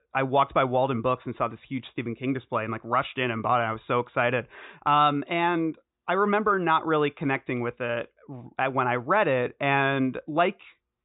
I walked by Walden Books and saw this huge Stephen King display, and like rushed in and bought it. I was so excited, um, and I remember not really connecting with it when I read it, and like